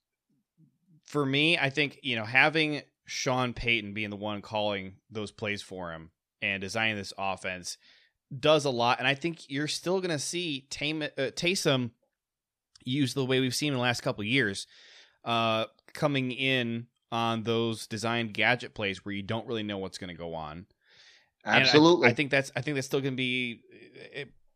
For me, I think you know having Sean Payton being the one calling those plays for him and designing this offense does a lot, and I think you're still gonna see Tame, uh, Taysom use the way we've seen in the last couple of years, uh, coming in on those designed gadget plays where you don't really know what's gonna go on. And absolutely I, I think that's i think that's still going to be it,